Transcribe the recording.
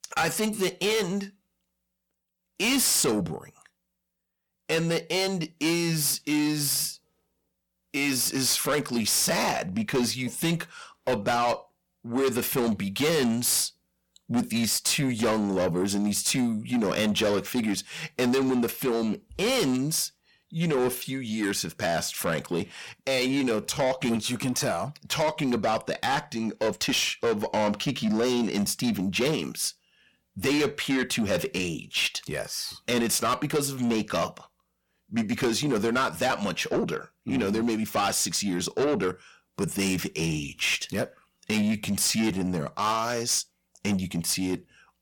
I think the end is sobering, and the end is is is is frankly sad because you think about where the film begins with these two young lovers and these two you know angelic figures and then when the film ends you know a few years have passed frankly and you know talking as you can tell talking about the acting of tish of um, kiki lane and stephen james they appear to have aged yes and it's not because of makeup because you know they're not that much older you know they're maybe five six years older, but they've aged. Yep, and you can see it in their eyes, and you can see it